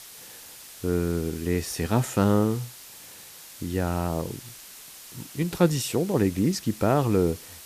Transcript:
les séraphins. Il y a une tradition dans l'Église qui parle